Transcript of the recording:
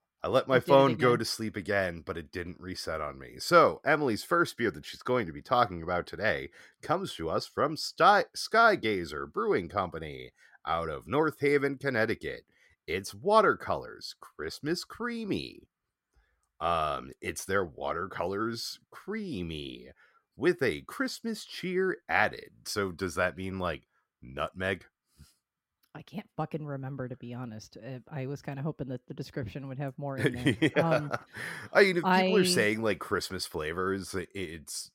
I let my it phone go to sleep again, but it didn't reset on me. So, Emily's first beer that she's going to be talking about today comes to us from Skygazer Sky Brewing Company out of North Haven, Connecticut. It's Watercolors Christmas Creamy. Um, it's their Watercolors Creamy with a Christmas cheer added. So, does that mean like nutmeg? I can't fucking remember to be honest. I was kind of hoping that the description would have more in there. yeah. um I mean if people I, are saying like Christmas flavors it's